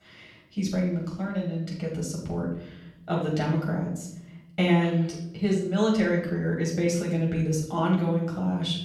he's bringing mcclernand in to get the support of the democrats and his military career is basically going to be this ongoing clash